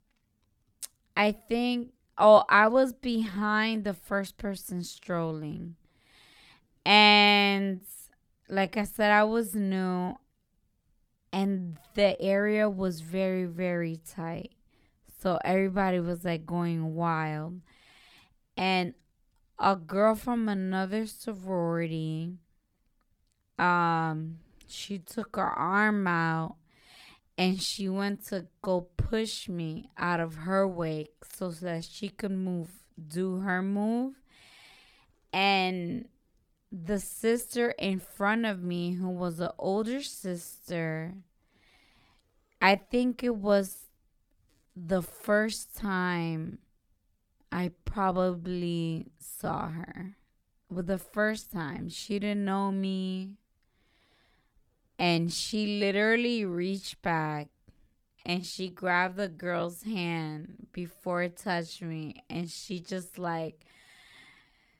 I think, oh, I was behind the first person strolling. And like I said, I was new and the area was very, very tight. So everybody was like going wild. And a girl from another sorority, um, she took her arm out and she went to go push me out of her wake so that she could move, do her move. And the sister in front of me, who was an older sister, I think it was the first time I probably saw her the first time she didn't know me and she literally reached back and she grabbed the girl's hand before it touched me and she just like